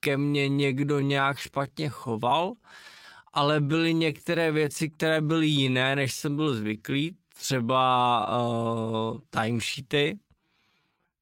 ke mně někdo nějak špatně choval, ale byly některé věci, které byly jiné, než jsem byl zvyklý, třeba uh, time že